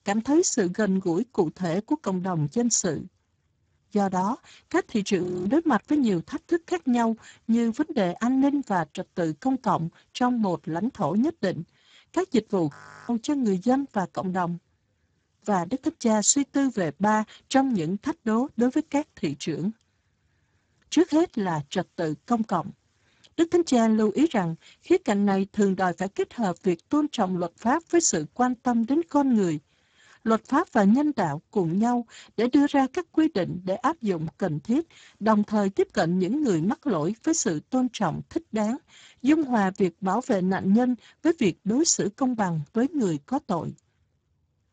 cảm thấy sự gần gũi cụ thể của cộng đồng dân sự. Do đó, các thị trưởng đối mặt với nhiều thách thức khác nhau như vấn đề an ninh và trật tự công cộng trong một lãnh thổ nhất định, các dịch vụ khác nhau cho người dân và cộng đồng. Và Đức Thánh Cha suy tư về ba trong những thách đố đối với các thị trưởng. Trước hết là trật tự công cộng đức thánh cha lưu ý rằng khía cạnh này thường đòi phải kết hợp việc tôn trọng luật pháp với sự quan tâm đến con người, luật pháp và nhân đạo cùng nhau để đưa ra các quy định để áp dụng cần thiết, đồng thời tiếp cận những người mắc lỗi với sự tôn trọng thích đáng, dung hòa việc bảo vệ nạn nhân với việc đối xử công bằng với người có tội.